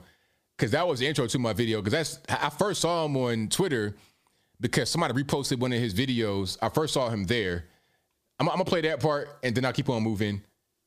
that was the intro to my video. Because that's I first saw him on Twitter because somebody reposted one of his videos. I first saw him there. I'm, I'm gonna play that part and then I'll keep on moving,